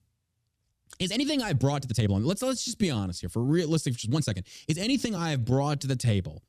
Is anything I brought to the table on? Let's, let's just be honest here for realistic, for just one second. Is anything I brought to the table